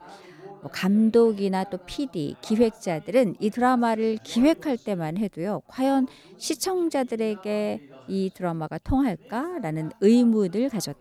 뭐 감독이나 또 피디, 기획자들은 이 드라마를 기획할 때만 해도요, 과연 시청자들에게 이 드라마가 통할까라는 의문을